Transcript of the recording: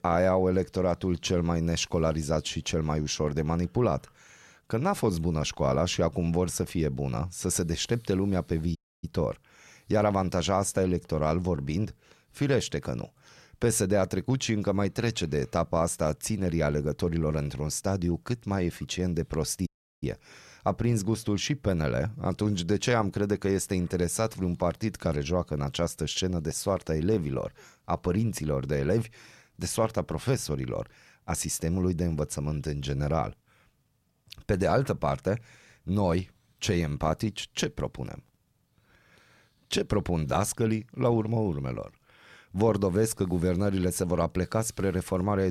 aia au electoratul cel mai neșcolarizat și cel mai ușor de manipulat. Când n-a fost bună școala și acum vor să fie bună, să se deștepte lumea pe viitor. Iar avantaja asta electoral, vorbind, firește că nu. PSD a trecut și încă mai trece de etapa asta a ținerii alegătorilor într-un stadiu cât mai eficient de prostie a prins gustul și PNL, atunci de ce am crede că este interesat vreun partid care joacă în această scenă de soarta elevilor, a părinților de elevi, de soarta profesorilor, a sistemului de învățământ în general? Pe de altă parte, noi, cei empatici, ce propunem? Ce propun dascălii la urmă urmelor? Vor dovesc că guvernările se vor apleca spre reformarea